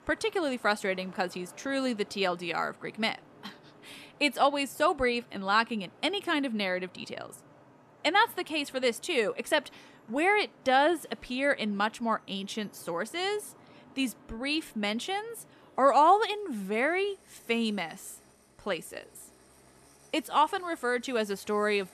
Particularly frustrating because he's truly the TLDR of Greek myth. it's always so brief and lacking in any kind of narrative details. And that's the case for this too, except where it does appear in much more ancient sources, these brief mentions are all in very famous places. It's often referred to as a story of